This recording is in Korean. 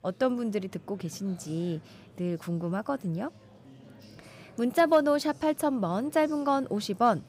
어떤 분들이 듣고 계신지 늘 궁금하거든요. 문자 번호 샵 8000번. 짧은 건 50원,